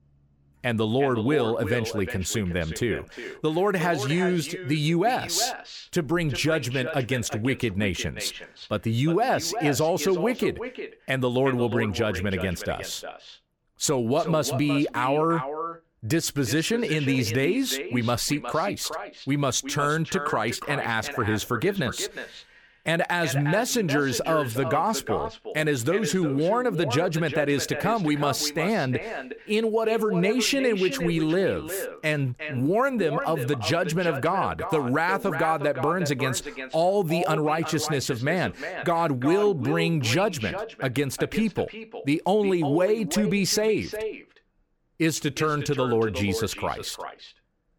And the Lord will eventually consume them too. The Lord has used the U.S to bring judgment against wicked nations. But the US is also wicked, and the Lord will bring judgment against us. So what must be our disposition in these days? We must seek Christ. We must turn to Christ and ask for his forgiveness. And as messengers of the gospel and as those who warn of the judgment that is to come, we must stand in whatever nation in which we live, and warn them of the judgment of God, the wrath of God that burns against all the unrighteousness of man. God will bring judgment against a people. The only way to be saved is to turn to the Lord Jesus Christ.